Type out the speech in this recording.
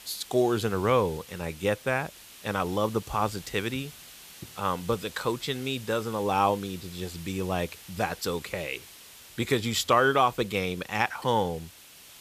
scores in a row," and I get that, and I love the positivity. Um, but the coach in me doesn't allow me to just be like, "That's okay," because you started off a game at home